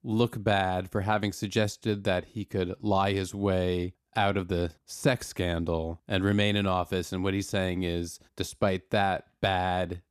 look bad for having suggested that he could lie his way out of the sex scandal and remain in office. And what he's saying is, despite that bad,